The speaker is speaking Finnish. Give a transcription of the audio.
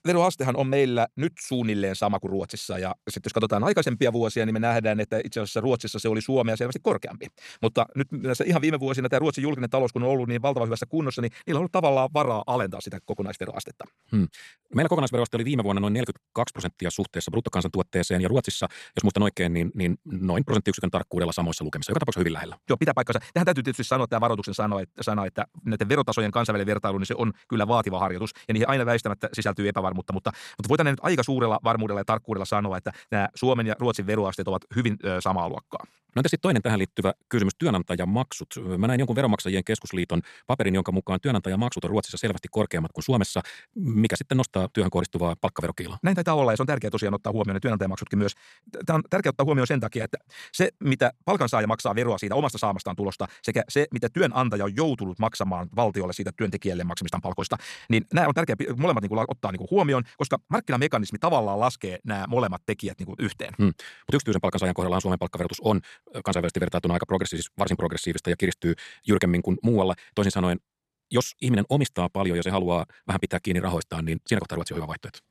on meillä nyt suunnilleen sama kuin Ruotsissa ja sitten jos katsotaan aikaisempia vuosia, niin me nähdään, että itse asiassa Ruotsissa se oli Suomea selvästi korkeampi. Mutta nyt ihan viime vuosina tämä Ruotsin julkinen talous, kun on ollut niin valtavan hyvässä kunnossa, niin niillä on ollut tavallaan varaa alentaa sitä kokonaisveroastetta. Hmm. Meillä kokonaisveroaste oli viime vuonna noin 40. 2 prosenttia suhteessa bruttokansantuotteeseen ja Ruotsissa, jos muistan oikein, niin, niin noin prosenttiyksikön tarkkuudella samoissa lukemissa, joka tapauksessa hyvin lähellä. Joo, pitää paikkansa. Tähän täytyy tietysti sanoa tämä varoituksen sana, että näiden verotasojen kansainvälinen vertailu niin se on kyllä vaativa harjoitus ja niihin aina väistämättä sisältyy epävarmuutta, mutta, mutta voitaisiin nyt aika suurella varmuudella ja tarkkuudella sanoa, että nämä Suomen ja Ruotsin veroasteet ovat hyvin ö, samaa luokkaa. No entäs sitten toinen tähän liittyvä kysymys, työnantajamaksut. Mä näin jonkun veronmaksajien keskusliiton paperin, jonka mukaan työnantajamaksut on Ruotsissa selvästi korkeammat kuin Suomessa. Mikä sitten nostaa työhön kohdistuvaa palkkaverokiilaa? Näin taitaa olla ja se on tärkeää tosiaan ottaa huomioon ne työnantajamaksutkin myös. Tämä on tärkeää ottaa huomioon sen takia, että se mitä palkansaaja maksaa veroa siitä omasta saamastaan tulosta sekä se, mitä työnantaja on joutunut maksamaan valtiolle siitä työntekijälle maksimistan palkoista, niin nämä on tärkeä, molemmat ottaa huomioon, koska markkinamekanismi tavallaan laskee nämä molemmat tekijät yhteen. Hmm. Mutta yksityisen palkansaajan kohdalla Suomen palkkaverotus on kansainvälisesti vertailtuna aika progressiivista, varsin progressiivista ja kiristyy jyrkemmin kuin muualla. Toisin sanoen, jos ihminen omistaa paljon ja se haluaa vähän pitää kiinni rahoistaan, niin siinä kohtaa Ruotsi on hyvä vaihtoehto.